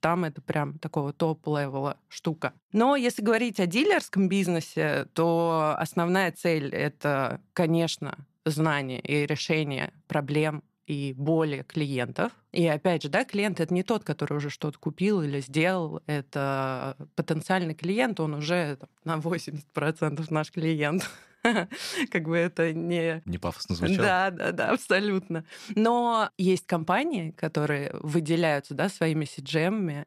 там это прям такого топ-левела штука. Но если говорить о дилерском бизнесе, то основная цель – это, конечно, знание и решение проблем и более клиентов. И опять же, да, клиент это не тот, который уже что-то купил или сделал. Это потенциальный клиент, он уже на 80% наш клиент. Как бы это не... Не пафосно звучало. Да, да, да, абсолютно. Но есть компании, которые выделяются да, своими cgm